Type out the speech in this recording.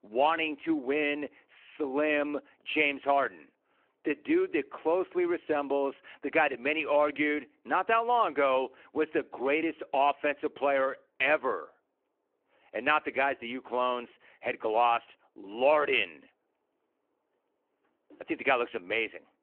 wanting to win, slim James Harden. The dude that closely resembles the guy that many argued not that long ago was the greatest offensive player ever. And not the guys that you clones had glossed, Larden. I think the guy looks amazing.